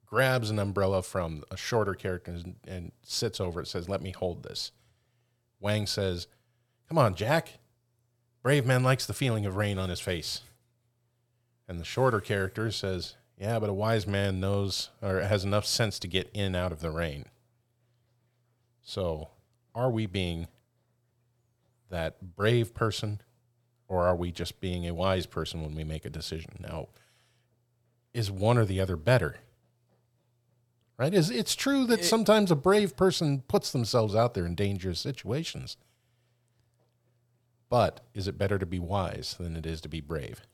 grabs an umbrella from a shorter character and sits over it, and says, Let me hold this. Wang says, Come on, Jack. Brave man likes the feeling of rain on his face. And the shorter character says, Yeah, but a wise man knows or has enough sense to get in and out of the rain. So, are we being that brave person or are we just being a wise person when we make a decision? Now, is one or the other better? Right? Is it's true that it, sometimes a brave person puts themselves out there in dangerous situations. But is it better to be wise than it is to be brave?